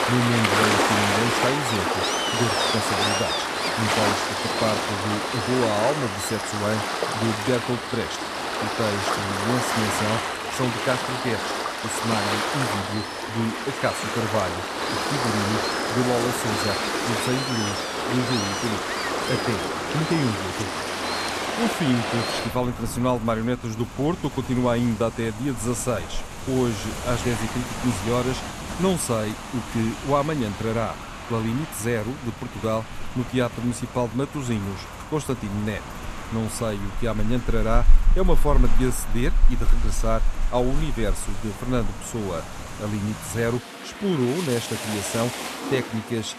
num mundo em que ninguém está isento de responsabilidades. Um texto que parte de A Boa Alma de Setsuan, de Bertolt Brecht. O texto e encenação são de Castro Guedes, o cenário e vídeo de Acácio Carvalho, os figurinos de Lola Souza e o desenho de luz de Júlio Felipe. Até 31 de outubro. O FIMP, Festival Internacional de Marionetas do Porto, continua ainda até dia 16. Hoje, às 10 e, e 15 horas não sei o que o amanhã trará pela Limite Zero de Portugal no Teatro Municipal de Matosinhos, Constantino Neri. Não sei o que amanhã trará é uma forma de aceder e de regressar ao universo de Fernando Pessoa. A Limite Zero explorou nesta criação técnicas